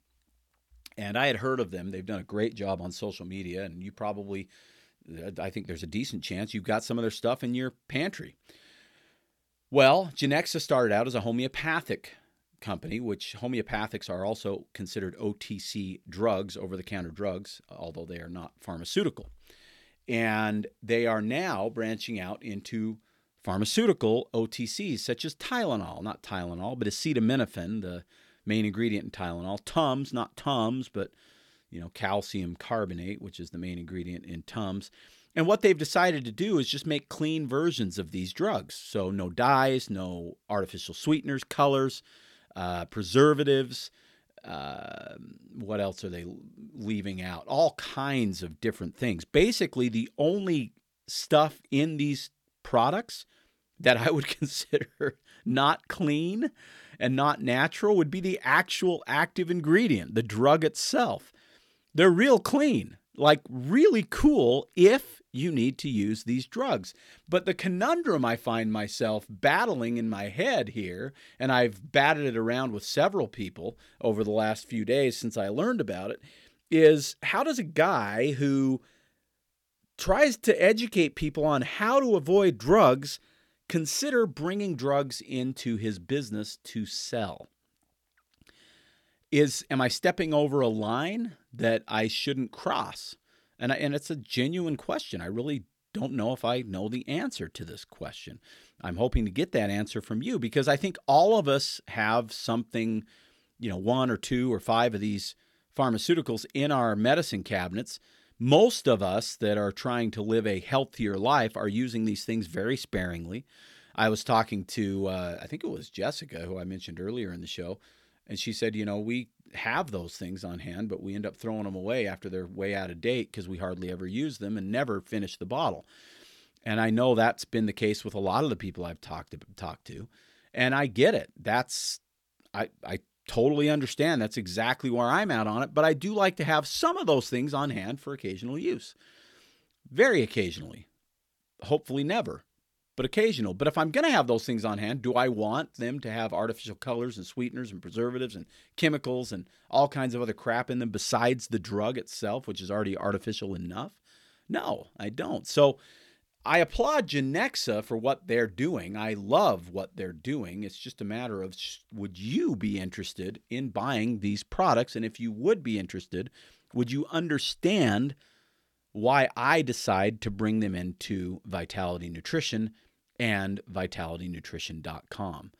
And I had heard of them. They've done a great job on social media, and you probably, I think there's a decent chance you've got some of their stuff in your pantry. Well, Genexa started out as a homeopathic company, which homeopathics are also considered OTC drugs, over the counter drugs, although they are not pharmaceutical. And they are now branching out into pharmaceutical OTCs such as Tylenol, not Tylenol, but Acetaminophen, the main ingredient in tylenol tums not tums but you know calcium carbonate which is the main ingredient in tums and what they've decided to do is just make clean versions of these drugs so no dyes no artificial sweeteners colors uh, preservatives uh, what else are they leaving out all kinds of different things basically the only stuff in these products that I would consider not clean and not natural would be the actual active ingredient, the drug itself. They're real clean, like really cool if you need to use these drugs. But the conundrum I find myself battling in my head here, and I've batted it around with several people over the last few days since I learned about it, is how does a guy who tries to educate people on how to avoid drugs? consider bringing drugs into his business to sell is am i stepping over a line that i shouldn't cross and, I, and it's a genuine question i really don't know if i know the answer to this question i'm hoping to get that answer from you because i think all of us have something you know one or two or five of these pharmaceuticals in our medicine cabinets most of us that are trying to live a healthier life are using these things very sparingly. I was talking to, uh, I think it was Jessica who I mentioned earlier in the show, and she said, You know, we have those things on hand, but we end up throwing them away after they're way out of date because we hardly ever use them and never finish the bottle. And I know that's been the case with a lot of the people I've talked to, talked to and I get it. That's, I, I, totally understand that's exactly where I'm at on it but I do like to have some of those things on hand for occasional use very occasionally hopefully never but occasional but if I'm going to have those things on hand do I want them to have artificial colors and sweeteners and preservatives and chemicals and all kinds of other crap in them besides the drug itself which is already artificial enough no I don't so I applaud Genexa for what they're doing. I love what they're doing. It's just a matter of: sh- Would you be interested in buying these products? And if you would be interested, would you understand why I decide to bring them into Vitality Nutrition and VitalityNutrition.com?